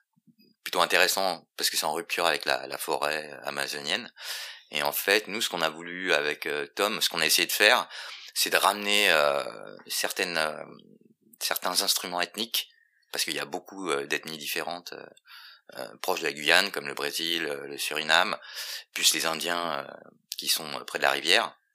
plutôt intéressant parce que c'est en rupture avec la, la forêt amazonienne. Et en fait, nous, ce qu'on a voulu avec euh, Tom, ce qu'on a essayé de faire, c'est de ramener euh, certaines, euh, certains instruments ethniques, parce qu'il y a beaucoup euh, d'ethnies différentes euh, euh, proches de la Guyane, comme le Brésil, euh, le Suriname plus les Indiens euh, qui sont près de la rivière,